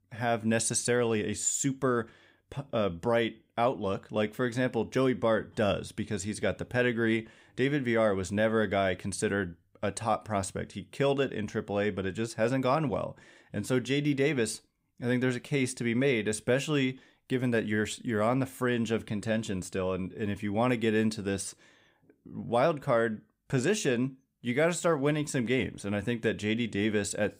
have necessarily a super uh, bright outlook like for example Joey Bart does because he's got the pedigree David VR was never a guy considered a top prospect he killed it in AAA but it just hasn't gone well and so JD Davis I think there's a case to be made especially given that you're you're on the fringe of contention still and, and if you want to get into this wild card position you got to start winning some games and I think that JD Davis at